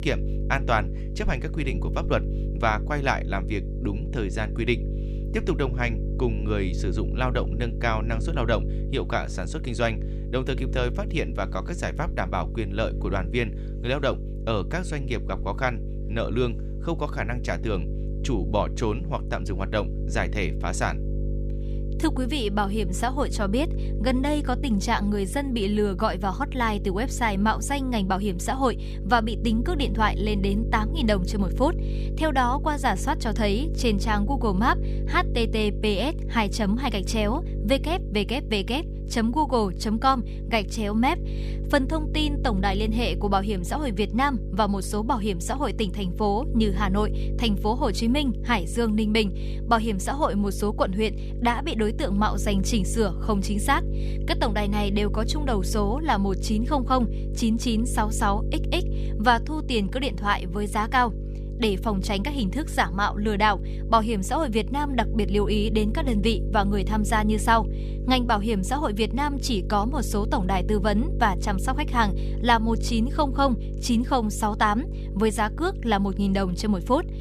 kiệm an toàn chấp hành các quy định của pháp luật và quay lại làm việc đúng thời gian quy định tiếp tục đồng hành cùng người sử dụng lao động nâng cao năng suất lao động hiệu quả sản xuất kinh doanh đồng thời kịp thời phát hiện và có các giải pháp đảm bảo quyền lợi của đoàn viên người lao động ở các doanh nghiệp gặp khó khăn nợ lương không có khả năng trả thưởng chủ bỏ trốn hoặc tạm dừng hoạt động giải thể phá sản Thưa quý vị, Bảo hiểm xã hội cho biết, gần đây có tình trạng người dân bị lừa gọi vào hotline từ website mạo danh ngành bảo hiểm xã hội và bị tính cước điện thoại lên đến 8.000 đồng trên một phút. Theo đó, qua giả soát cho thấy, trên trang Google Maps, HTTPS 2.2 gạch chéo WWW. Google.com gạch chéo mép phần thông tin tổng đài liên hệ của bảo hiểm xã hội Việt Nam và một số bảo hiểm xã hội tỉnh thành phố như Hà Nội, Thành phố Hồ Chí Minh, Hải Dương, Ninh Bình, bảo hiểm xã hội một số quận huyện đã bị đối tượng mạo danh chỉnh sửa không chính xác. Các tổng đài này đều có chung đầu số là 1900 9966 XX và thu tiền cước điện thoại với giá cao để phòng tránh các hình thức giả mạo, lừa đảo, Bảo hiểm xã hội Việt Nam đặc biệt lưu ý đến các đơn vị và người tham gia như sau: ngành Bảo hiểm xã hội Việt Nam chỉ có một số tổng đài tư vấn và chăm sóc khách hàng là 19009068 với giá cước là 1.000 đồng trên một phút.